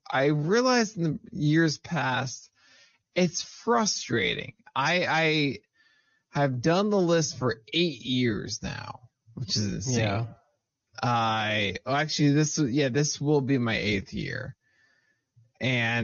I realized in the years past it's frustrating. I, I have done the list for eight years now, which is insane. Yeah. I oh, actually this yeah this will be my eighth year,